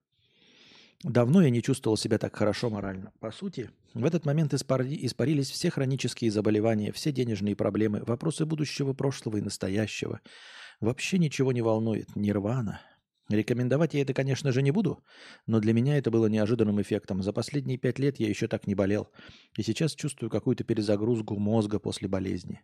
Давно я не чувствовал себя так хорошо морально. По сути, в этот момент испар... испарились все хронические заболевания, все денежные проблемы, вопросы будущего прошлого и настоящего. Вообще ничего не волнует. Нирвана. Рекомендовать я это, конечно же, не буду, но для меня это было неожиданным эффектом. За последние пять лет я еще так не болел, и сейчас чувствую какую-то перезагрузку мозга после болезни.